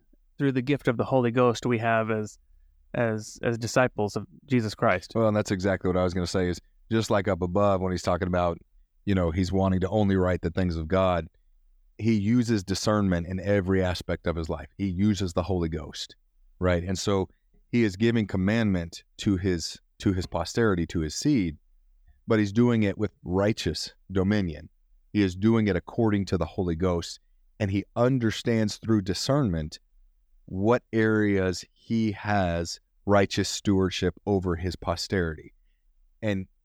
through the gift of the Holy Ghost we have as as, as disciples of Jesus Christ. Well, and that's exactly what I was gonna say is just like up above when he's talking about, you know, he's wanting to only write the things of God, he uses discernment in every aspect of his life. He uses the Holy Ghost, right? And so he is giving commandment to his to his posterity, to his seed, but he's doing it with righteous dominion. He is doing it according to the Holy Ghost. And he understands through discernment what areas he has righteous stewardship over his posterity. And